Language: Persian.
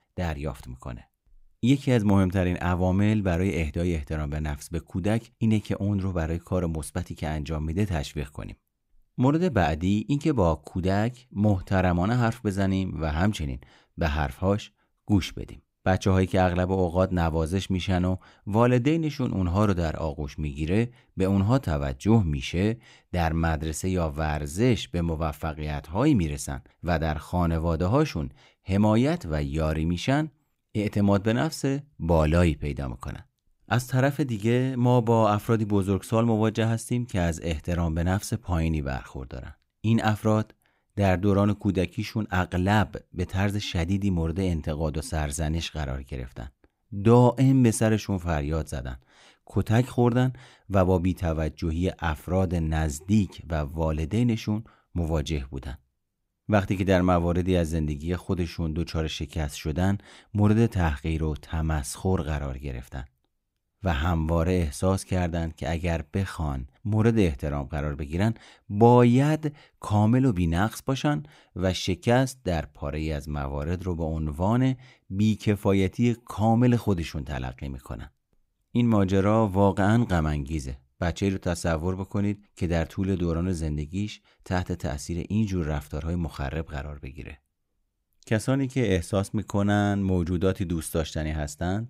دریافت میکنه. یکی از مهمترین عوامل برای اهدای احترام به نفس به کودک اینه که اون رو برای کار مثبتی که انجام میده تشویق کنیم. مورد بعدی اینکه با کودک محترمانه حرف بزنیم و همچنین به حرفهاش گوش بدیم. بچه هایی که اغلب اوقات نوازش میشن و والدینشون اونها رو در آغوش میگیره به اونها توجه میشه در مدرسه یا ورزش به موفقیت هایی میرسن و در خانواده هاشون حمایت و یاری میشن اعتماد به نفس بالایی پیدا میکنن از طرف دیگه ما با افرادی بزرگسال مواجه هستیم که از احترام به نفس پایینی برخوردارن این افراد در دوران کودکیشون اغلب به طرز شدیدی مورد انتقاد و سرزنش قرار گرفتن دائم به سرشون فریاد زدن کتک خوردن و با بیتوجهی افراد نزدیک و والدینشون مواجه بودند. وقتی که در مواردی از زندگی خودشون دوچار شکست شدن مورد تحقیر و تمسخر قرار گرفتن و همواره احساس کردند که اگر بخوان مورد احترام قرار بگیرن باید کامل و بینقص باشن و شکست در پاره ای از موارد رو به عنوان بیکفایتی کامل خودشون تلقی میکنن این ماجرا واقعا قمنگیزه. بچه رو تصور بکنید که در طول دوران زندگیش تحت تأثیر این جور رفتارهای مخرب قرار بگیره. کسانی که احساس میکنن موجوداتی دوست داشتنی هستند،